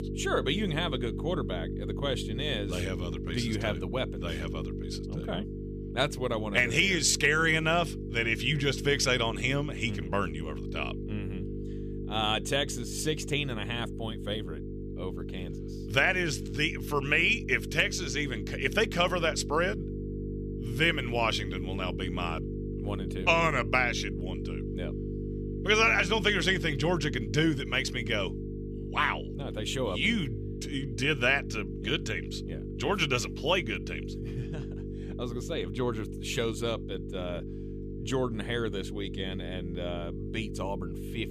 Sure, but you can have a good quarterback. The question is they have other pieces Do you too? have the weapons? They have other pieces too. Okay. That's what I want to he hear. And he is scary enough that if you just fixate on him, he mm-hmm. can burn you over the top. Mm-hmm. Uh, Texas, 16.5 point favorite over Kansas. That is the, for me, if Texas even, if they cover that spread, them in Washington will now be my one and two unabashed one two. Yep. Because I just don't think there's anything Georgia can do that makes me go, wow. No, if they show up. You and- d- did that to yeah. good teams. Yeah, Georgia doesn't play good teams. I was going to say, if Georgia shows up at uh, Jordan Hare this weekend and uh, beats Auburn